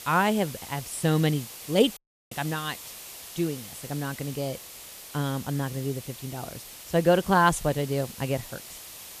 I have, have so many late Like I'm not. Doing this, like I'm not gonna get, um, I'm not gonna do the fifteen dollars. So I go to class. What do I do? I get hurt,